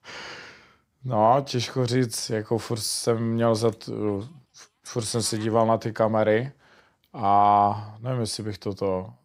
no, těžko říct, jako furt jsem měl za t... furt jsem se díval na ty kamery. A nevím, jestli bych toto,